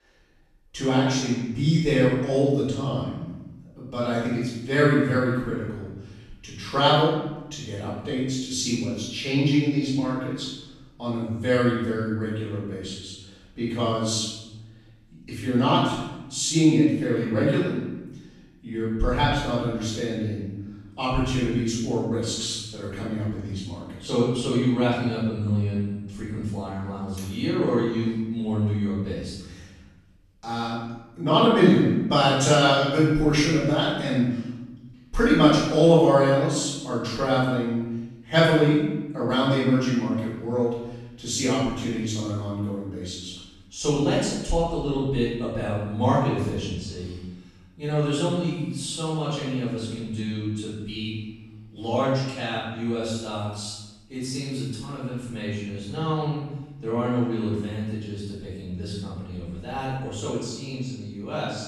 to actually be there all the time, but I think it's very, very critical to travel, to get updates, to see what's changing in these markets on a very, very regular basis. Because if you're not seeing it fairly regularly, you're perhaps not understanding opportunities or risks that are coming up in these markets. So so are you racking up a million frequent flyer miles a year or are you more New York based? Uh, not a million, but uh, a good portion of that. And pretty much all of our analysts are traveling heavily around the emerging market world to see opportunities on an ongoing basis. So let's talk a little bit about market efficiency. You know, there's only so much any of us can do to beat large cap US stocks. It seems a ton of information is known. There are no real advantages to picking this company over that or so it seems in the US.